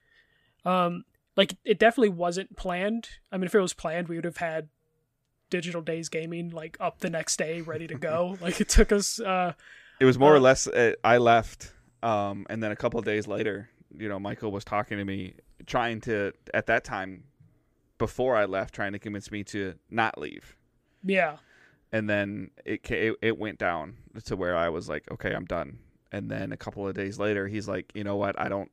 um like it definitely wasn't planned i mean if it was planned we would have had digital days gaming like up the next day ready to go like it took us uh it was more uh, or less uh, i left um and then a couple of days later you know michael was talking to me trying to at that time before i left trying to convince me to not leave yeah and then it it went down to where i was like okay i'm done and then a couple of days later he's like you know what i don't